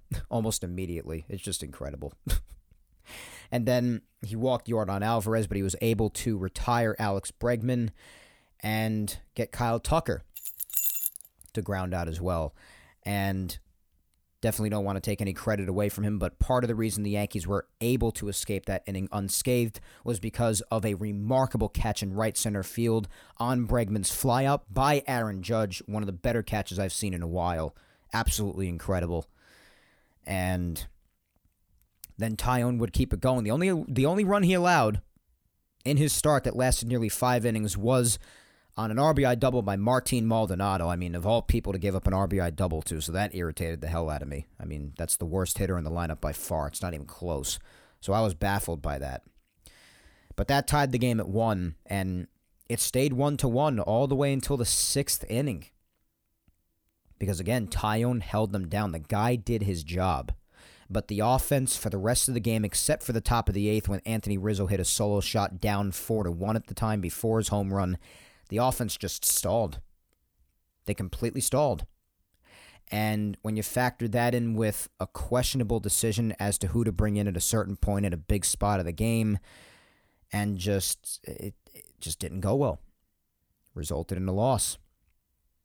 almost immediately. It's just incredible. and then he walked yard on Alvarez, but he was able to retire Alex Bregman and get Kyle Tucker to ground out as well. And Definitely don't want to take any credit away from him, but part of the reason the Yankees were able to escape that inning unscathed was because of a remarkable catch in right center field on Bregman's fly up by Aaron Judge, one of the better catches I've seen in a while. Absolutely incredible. And then Tyone would keep it going. The only the only run he allowed in his start that lasted nearly five innings was. On an RBI double by Martin Maldonado, I mean, of all people to give up an RBI double to, so that irritated the hell out of me. I mean, that's the worst hitter in the lineup by far. It's not even close. So I was baffled by that. But that tied the game at one, and it stayed one-to-one all the way until the sixth inning. Because again, Tyone held them down. The guy did his job. But the offense for the rest of the game, except for the top of the eighth, when Anthony Rizzo hit a solo shot down four to one at the time before his home run. The offense just stalled. They completely stalled. And when you factor that in with a questionable decision as to who to bring in at a certain point in a big spot of the game, and just, it, it just didn't go well. Resulted in a loss.